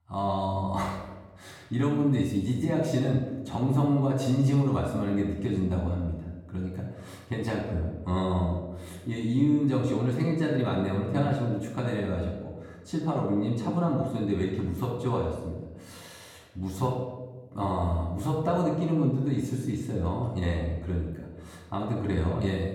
어, 이런 분도 있어요. 이재학 씨는 정성과 진심으로 말씀하는 게 느껴진다고 합니다. 그러니까 괜찮고요. 어, 예, 이은정 씨, 오늘 생일자들이 많네요. 오늘 태어나신 분들 축하드려요. 하셨고, 7856님, 차분한 목소리인데 왜 이렇게 무섭죠? 하셨습니다. 무섭, 어, 무섭다고 느끼는 분들도 있을 수 있어요. 예, 그러니까. 아무튼 그래요. 예,